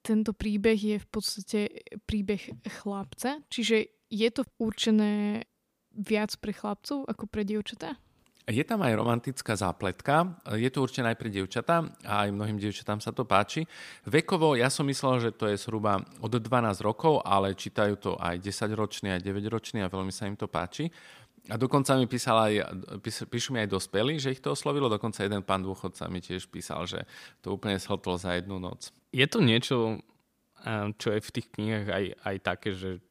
tento príbeh je v podstate príbeh chlapca, čiže je to určené viac pre chlapcov ako pre dievčatá? Je tam aj romantická zápletka. Je to určite aj pre dievčatá a aj mnohým dievčatám sa to páči. Vekovo ja som myslel, že to je zhruba od 12 rokov, ale čítajú to aj 10 roční, aj 9 roční a veľmi sa im to páči. A dokonca mi písal aj, pís- píšu mi aj dospelí, že ich to oslovilo. Dokonca jeden pán dôchodca mi tiež písal, že to úplne shltlo za jednu noc. Je to niečo, čo je v tých knihách aj, aj také, že